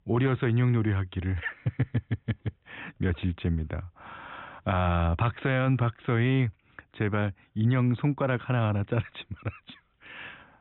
오려서 인형놀이하기를. 며칠째입니다. 아, 박서연, 박서희, 제발 인형 손가락 하나하나 자르지 말아줘